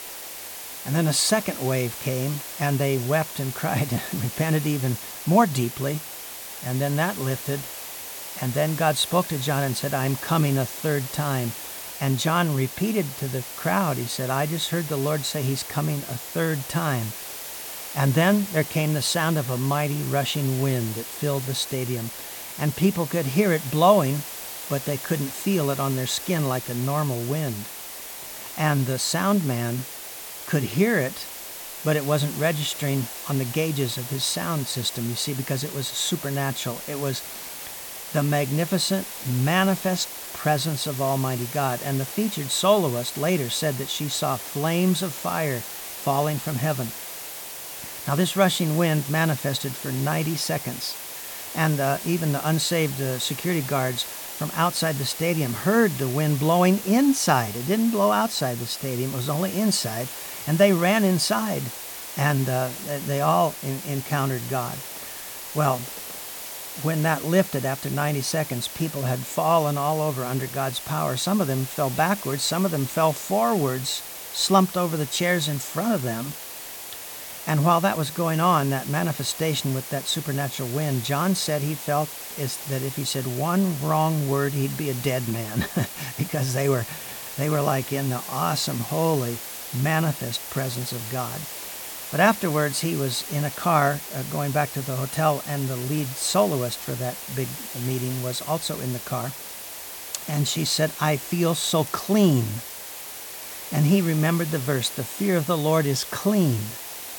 And then a second wave came, and they wept and cried and, and repented even more deeply. And then that lifted. And then God spoke to John and said, I'm coming a third time. And John repeated to the crowd, He said, I just heard the Lord say he's coming a third time. And then there came the sound of a mighty rushing wind that filled the stadium. And people could hear it blowing, but they couldn't feel it on their skin like a normal wind. And the sound man could hear it. But it wasn't registering on the gauges of his sound system, you see, because it was supernatural. It was the magnificent, manifest presence of Almighty God. And the featured soloist later said that she saw flames of fire falling from heaven. Now, this rushing wind manifested for 90 seconds. And uh, even the unsaved uh, security guards from outside the stadium heard the wind blowing inside. It didn't blow outside the stadium, it was only inside. And they ran inside and uh, they all in- encountered God. Well, when that lifted after 90 seconds, people had fallen all over under God's power. Some of them fell backwards, some of them fell forwards, slumped over the chairs in front of them. And while that was going on, that manifestation with that supernatural wind, John said he felt is that if he said one wrong word, he'd be a dead man because they were, they were like in the awesome, holy, manifest presence of God. But afterwards, he was in a car uh, going back to the hotel, and the lead soloist for that big meeting was also in the car. And she said, I feel so clean. And he remembered the verse the fear of the Lord is clean